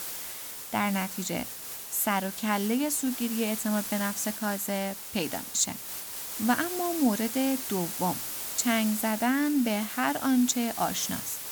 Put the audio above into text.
در نتیجه سر و کله سوگیری اعتماد به نفس کازه پیدا میشه. و اما مورد دوم، چنگ زدن به هر آنچه آشناست.